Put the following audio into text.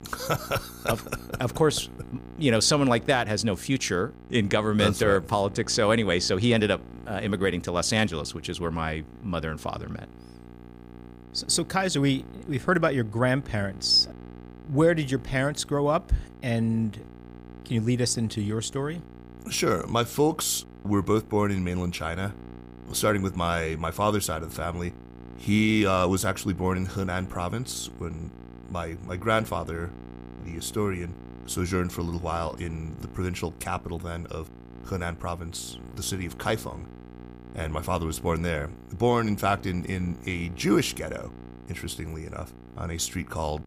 of, of course, you know someone like that has no future in government right. or politics. So anyway, so he ended up uh, immigrating to Los Angeles, which is where my mother and father met. So, so Kaiser, we we've heard about your grandparents. Where did your parents grow up and? can you lead us into your story? Sure. My folks were both born in mainland China, starting with my, my father's side of the family. He uh, was actually born in Henan province when my, my grandfather, the historian, sojourned for a little while in the provincial capital then of Henan province, the city of Kaifeng. And my father was born there. Born, in fact, in, in a Jewish ghetto, interestingly enough, on a street called